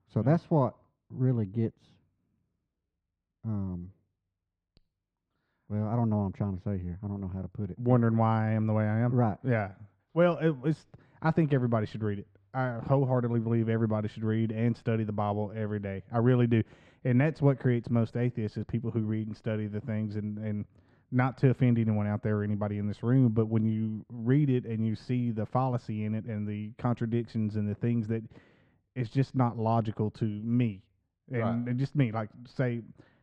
So yeah. that's what really gets um well, I don't know what I'm trying to say here. I don't know how to put it. Wondering why I am the way I am? Right. right. Yeah. Well it's I think everybody should read it i wholeheartedly believe everybody should read and study the bible every day i really do and that's what creates most atheists is people who read and study the things and, and not to offend anyone out there or anybody in this room but when you read it and you see the fallacy in it and the contradictions and the things that it's just not logical to me and, right. and just me like say